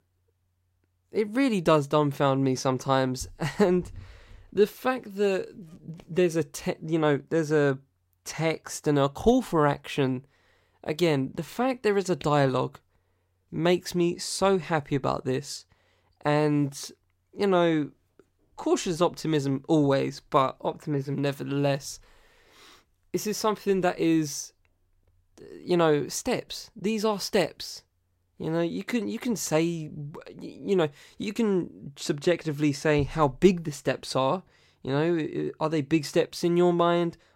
it really does dumbfound me sometimes and the fact that there's a te- you know there's a text and a call for action again the fact there is a dialogue makes me so happy about this and you know cautious optimism always but optimism nevertheless this is something that is you know steps these are steps you know you can you can say you know you can subjectively say how big the steps are, you know, are they big steps in your mind?